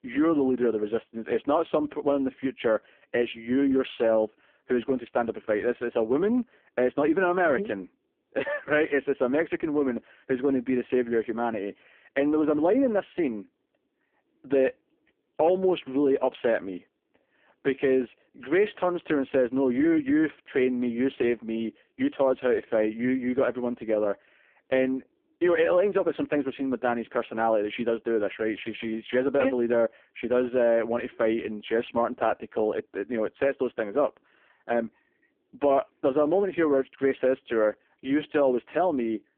You're the leader of the resistance. It's not someone in the future. It's you yourself who's going to stand up and fight. This It's a woman. It's not even an American, mm-hmm. right? It's, it's a Mexican woman who's going to be the savior of humanity. And there was a line in this scene that almost really upset me. Because Grace turns to her and says, No, you, you've you trained me, you saved me, you taught us how to fight, you, you got everyone together. And you know, it lines up with some things we've seen with Danny's personality that she does do this, right? She is she, she a bit yeah. of a leader, she does uh, want to fight, and she is smart and tactical. It, it, you know, it sets those things up. Um, but there's a moment here where Grace says to her, You used to always tell me,